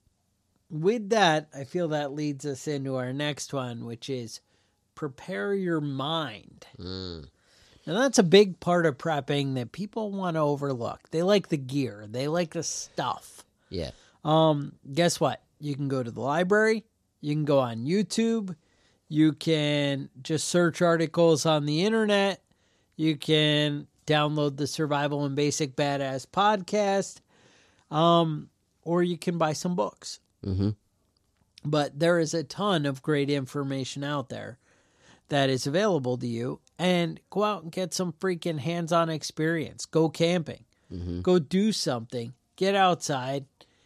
with that, I feel that leads us into our next one, which is prepare your mind. Mm. And that's a big part of prepping that people want to overlook. They like the gear, they like the stuff. Yeah. Um, guess what? You can go to the library. You can go on YouTube. You can just search articles on the internet. You can download the Survival and Basic Badass podcast, um, or you can buy some books. Mm-hmm. But there is a ton of great information out there that is available to you. And go out and get some freaking hands on experience. Go camping. Mm-hmm. Go do something. Get outside.